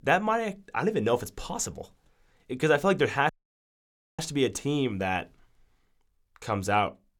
That might, I don't even know if it's possible because i feel like there has to be a team that comes out